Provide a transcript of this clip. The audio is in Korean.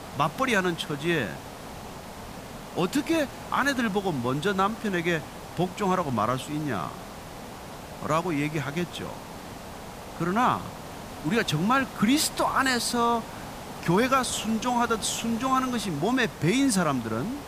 맞벌이하는 처지에 어떻게 아내들 보고 먼저 남편에게 복종하라고 말할 수 있냐? 라고 얘기하겠죠. 그러나 우리가 정말 그리스도 안에서 교회가 순종하듯 순종하는 것이 몸에 배인 사람들은